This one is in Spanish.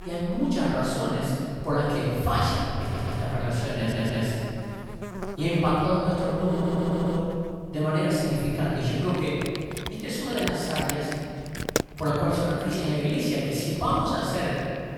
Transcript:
y hay muchas razones por las que fallan estas relaciones y ha impactado nuestro mundo de manera significante y yo creo que esta es una de las áreas por la cual es una crisis en la iglesia que si vamos a hacer